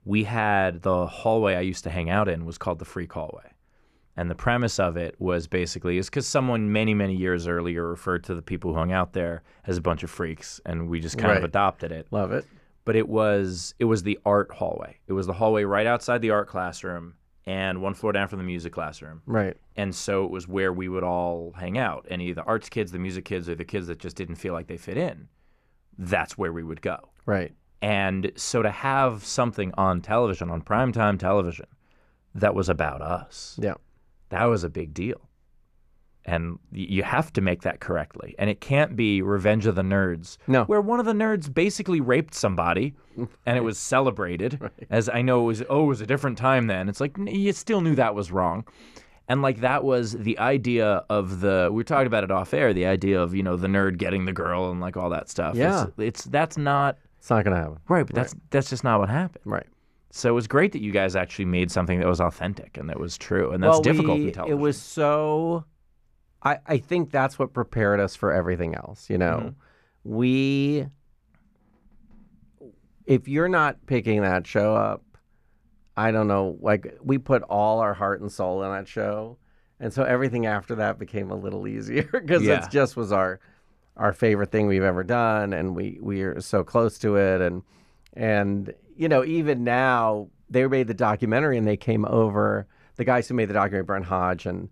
we had the hallway i used to hang out in was called the freak hallway and the premise of it was basically is because someone many many years earlier referred to the people who hung out there as a bunch of freaks and we just kind right. of adopted it love it but it was it was the art hallway it was the hallway right outside the art classroom and one floor down from the music classroom right and so it was where we would all hang out any of the arts kids the music kids or the kids that just didn't feel like they fit in that's where we would go right and so to have something on television on primetime television that was about us yeah that was a big deal and you have to make that correctly and it can't be revenge of the nerds no. where one of the nerds basically raped somebody and it was celebrated right. as i know it was oh it was a different time then it's like you still knew that was wrong and like that was the idea of the we were talking about it off air the idea of you know the nerd getting the girl and like all that stuff yeah. it's, it's that's not it's not going to happen. Right, but that's right. that's just not what happened. Right. So it was great that you guys actually made something that was authentic and that was true. And that's well, we, difficult to tell. It was so I, – I think that's what prepared us for everything else. You know, mm-hmm. we – if you're not picking that show up, I don't know. Like, we put all our heart and soul in that show. And so everything after that became a little easier because yeah. it just was our – our favorite thing we've ever done and we, we are so close to it. And, and you know, even now they made the documentary and they came over the guys who made the documentary, Brent Hodge and